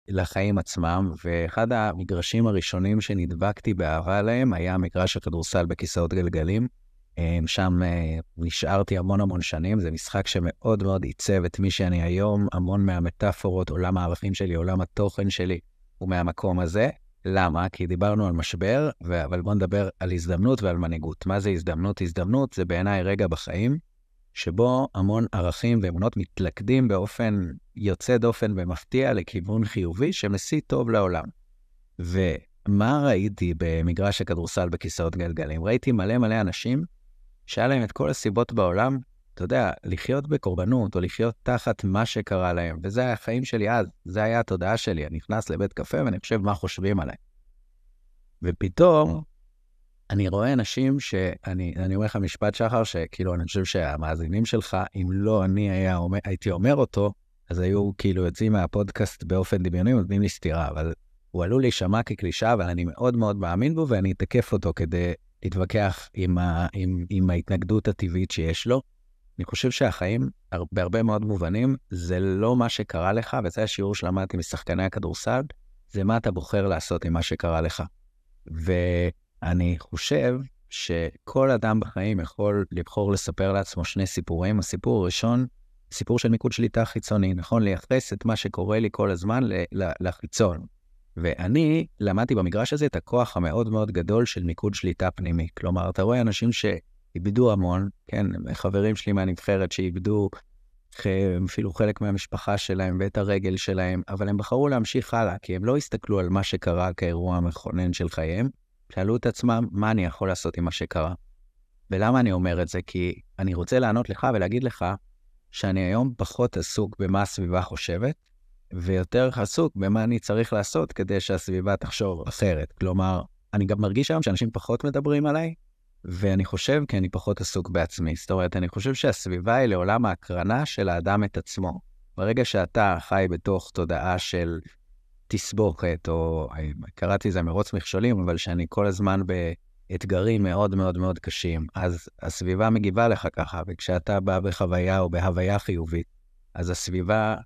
לחיים עצמם, ואחד המגרשים הראשונים שנדבקתי באהבה עליהם היה מגרש הכדורסל בכיסאות גלגלים. שם נשארתי המון המון שנים, זה משחק שמאוד מאוד עיצב את מי שאני היום, המון מהמטאפורות, עולם הערכים שלי, עולם התוכן שלי, ומהמקום הזה. למה? כי דיברנו על משבר, אבל בואו נדבר על הזדמנות ועל מנהיגות. מה זה הזדמנות? הזדמנות זה בעיניי רגע בחיים, שבו המון ערכים ואמונות מתלכדים באופן יוצא דופן ומפתיע לכיוון חיובי שמסי טוב לעולם. ומה ראיתי במגרש הכדורסל בכיסאות גלגלים? ראיתי מלא מלא אנשים שהיה להם את כל הסיבות בעולם, אתה יודע, לחיות בקורבנות או לחיות תחת מה שקרה להם. וזה היה החיים שלי אז, זה היה התודעה שלי. אני נכנס לבית קפה ואני חושב מה חושבים עלי. ופתאום, אני רואה אנשים שאני, אני אומר לך משפט, שחר, שכאילו, אני חושב שהמאזינים שלך, אם לא אני אומר, הייתי אומר אותו, אז היו כאילו יוצאים מהפודקאסט באופן דמיוני, הם נותנים לי סטירה, אבל... הוא עלול להישמע כקלישאה, אבל אני מאוד מאוד מאמין בו, ואני אתקף אותו כדי להתווכח עם, ה... עם... עם ההתנגדות הטבעית שיש לו. אני חושב שהחיים, הר... בהרבה מאוד מובנים, זה לא מה שקרה לך, וזה השיעור שלמדתי משחקני הכדורסל, זה מה אתה בוחר לעשות עם מה שקרה לך. ואני חושב שכל אדם בחיים יכול לבחור לספר לעצמו שני סיפורים. הסיפור הראשון, סיפור של מיקוד שליטה חיצוני, נכון? לייחס את מה שקורה לי כל הזמן ל... לחיצון. ואני למדתי במגרש הזה את הכוח המאוד מאוד גדול של מיקוד שליטה פנימי. כלומר, אתה רואה אנשים שאיבדו המון, כן, חברים שלי מהנבחרת שאיבדו, הם אפילו חלק מהמשפחה שלהם ואת הרגל שלהם, אבל הם בחרו להמשיך הלאה, כי הם לא הסתכלו על מה שקרה כאירוע מכונן של חייהם, שאלו את עצמם מה אני יכול לעשות עם מה שקרה. ולמה אני אומר את זה? כי אני רוצה לענות לך ולהגיד לך שאני היום פחות עסוק במה הסביבה חושבת, ויותר חסוק במה אני צריך לעשות כדי שהסביבה תחשוב אחרת. כלומר, אני גם מרגיש היום שאנשים פחות מדברים עליי, ואני חושב כי אני פחות עסוק בעצמי. זאת אומרת, אני חושב שהסביבה היא לעולם ההקרנה של האדם את עצמו. ברגע שאתה חי בתוך תודעה של תסבוכת, או קראתי לזה מרוץ מכשולים, אבל שאני כל הזמן באתגרים מאוד מאוד מאוד קשים, אז הסביבה מגיבה לך ככה, וכשאתה בא בחוויה או בהוויה חיובית, אז הסביבה...